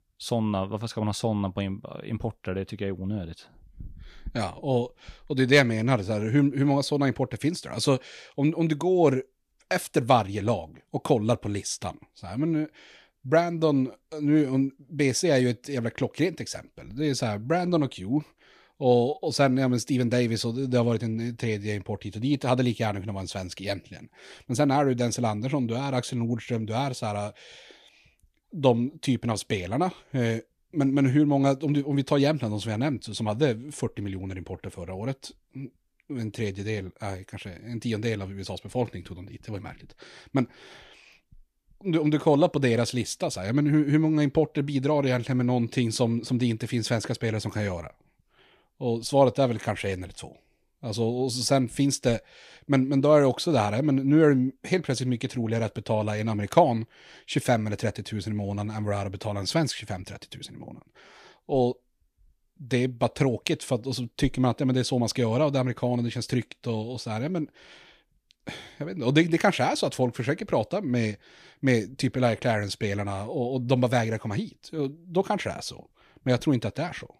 Sådana, varför ska man ha sådana på importer? Det tycker jag är onödigt. Ja, och, och det är det jag menar. Så här. Hur, hur många sådana importer finns det? Då? Alltså, om, om det går efter varje lag och kollar på listan. Så här, men nu, Brandon, nu, BC är ju ett jävla klockrent exempel. Det är så här, Brandon och Q, och, och sen, ja, men Steven Davis, och det, det har varit en tredje import hit och dit, det hade lika gärna kunnat vara en svensk egentligen. Men sen är det ju Denzel Andersson, du är Axel Nordström, du är så här... De typen av spelarna. Men, men hur många, om, du, om vi tar Jämtland, de som vi har nämnt, som hade 40 miljoner importer förra året. En tredjedel, äh, kanske en tiondel av USAs befolkning tog de dit. Det var ju märkligt. Men om du, om du kollar på deras lista, så men hur, hur många importer bidrar egentligen med någonting som, som det inte finns svenska spelare som kan göra? Och svaret är väl kanske en eller två. Alltså, och så, sen finns det, men, men då är det också det här, men nu är det helt plötsligt mycket troligare att betala en amerikan 25 000 eller 30 tusen i månaden än vad det är att betala en svensk 25-30 tusen 000 i månaden. och det är bara tråkigt, för att, och så tycker man att ja, men det är så man ska göra, och det är amerikaner, det känns tryggt och, och sådär. Ja, jag vet inte, och det, det kanske är så att folk försöker prata med, med typ like av spelarna och, och de bara vägrar komma hit. Och då kanske det är så, men jag tror inte att det är så.